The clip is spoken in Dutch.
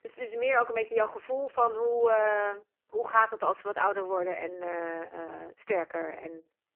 dus het is meer ook een beetje jouw gevoel van hoe, uh, hoe gaat het als ze wat ouder worden en uh, uh, sterker en